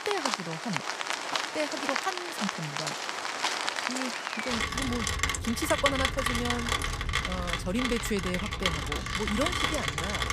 한 확대하기로 한 상태입니다. 그그니까 지금 뭐 김치 사건 하나 터지면 어 절임 배추에 대해 확대하고 뭐 이런 식이 아니라